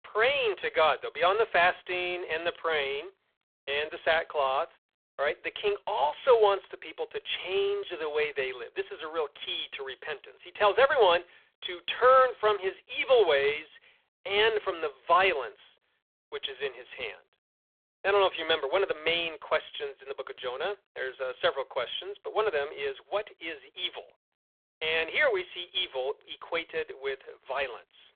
praying to god though beyond the fasting and the praying and the sackcloth all right the king also wants the people to change the way they live this is a real key to repentance he tells everyone to turn from his evil ways and from the violence which is in his hand i don't know if you remember one of the main questions in the book of jonah there's uh, several questions but one of them is what is evil and here we see evil equated with violence